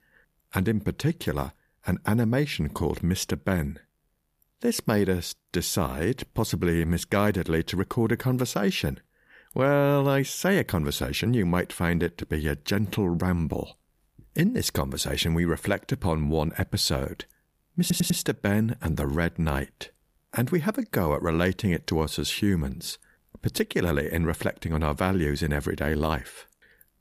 and in particular an animation called Mister Ben. This made us decide, possibly misguidedly, to record a conversation. Well, I say a conversation, you might find it to be a gentle ramble. In this conversation, we reflect upon one episode, Mr. Ben and the Red Knight, and we have a go at relating it to us as humans, particularly in reflecting on our values in everyday life.